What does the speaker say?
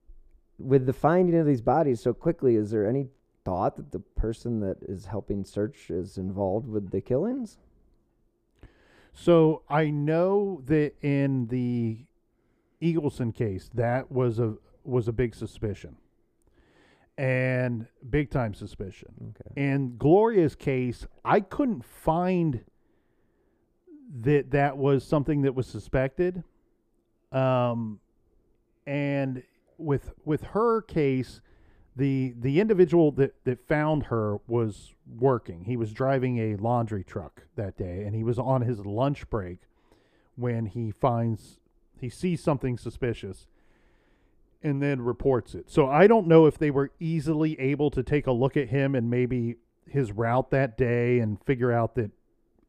With the finding of these bodies so quickly, is there any thought that the person that is helping search is involved with the killings? So I know that in the Eagleson case, that was a was a big suspicion and big time suspicion. Okay. In Gloria's case, I couldn't find that that was something that was suspected. Um, and. With, with her case the the individual that, that found her was working. He was driving a laundry truck that day and he was on his lunch break when he finds he sees something suspicious and then reports it. So I don't know if they were easily able to take a look at him and maybe his route that day and figure out that